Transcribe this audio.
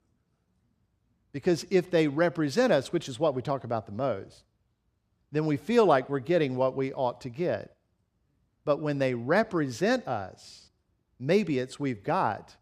Because if they represent us, which is what we talk about the most, then we feel like we're getting what we ought to get. But when they represent us, maybe it's we've got